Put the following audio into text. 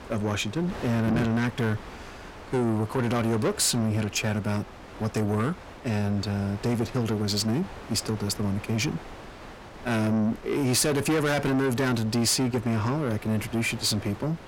of washington and i mm. met an actor who recorded audiobooks and we had a chat about what they were and uh, david hilder was his name he still does them on occasion um, he said if you ever happen to move down to d.c give me a holler i can introduce you to some people